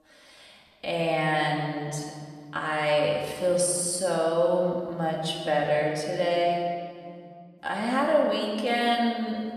And I feel so much better today. I had a weekend